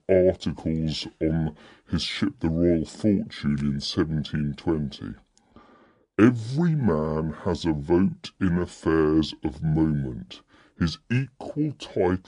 articles on his ship, the Royal Fortune, in 1720. Every man has a vote in affairs of moment. His equal